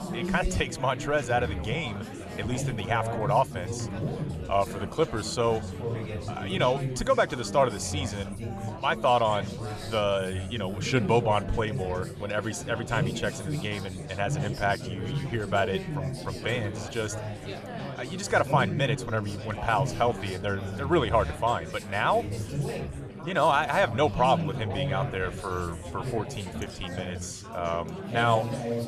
it kind of takes Montrez out of the game, at least in the half court offense uh, for the Clippers. So uh, you know, to go back to the start of the season, my thought on the you know should boban play more when every every time he checks into the game and, and has an impact you you hear about it from from fans it's just uh, you just gotta find minutes whenever you, when pal's healthy and they're they're really hard to find but now you know I, I have no problem with him being out there for for 14 15 minutes um now